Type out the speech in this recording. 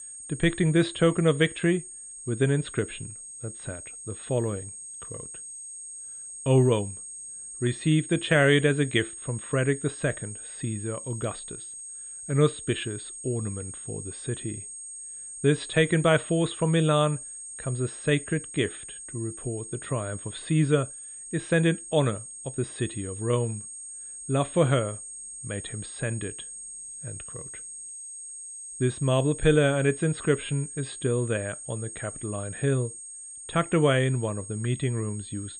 depicting this token of victory with an inscription that said the following: quote, "O Rome, receive the chariot as a gift from Frederick the Second Caesar Augustus, an auspicious ornament for the city. This, taken by force from Milan, comes a sacred gift to report the triumph of Caesar, is sent in honor." Of the city of Rome. Love for her made him send it. End quote. This marble pillar and its inscription is still there on the Capitoline Hill, tucked away in one of the meeting rooms